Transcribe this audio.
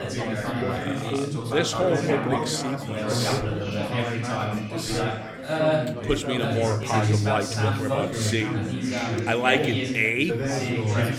this whole opening sequence. Is, push me in a more a positive light to what we're about to see i like it a